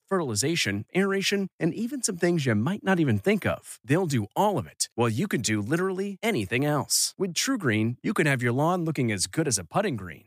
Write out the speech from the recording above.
fertilization, aeration, and even some things you might not even think of. They'll do all of it, while well, you can do literally anything else. With True Green, you can have your lawn looking as good as a putting green.